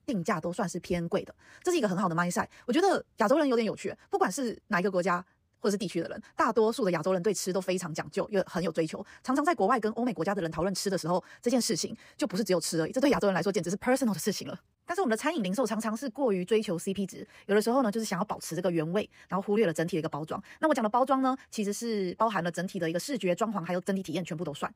定价都算是偏贵的。这是一个很好的 mindset，我觉得亚洲人有点有趣，不管是哪一个国家。或者是地区的人，大多数的亚洲人对吃都非常讲究，又很有追求。常常在国外跟欧美国家的人讨论吃的时候，这件事情就不是只有吃而已。这对亚洲人来说，简直是 personal 的事情了。但是我们的餐饮零售常常是过于追求 CP 值，有的时候呢就是想要保持这个原味，然后忽略了整体的一个包装。那我讲的包装呢，其实是包含了整体的一个视觉装潢，还有整体体验，全部都算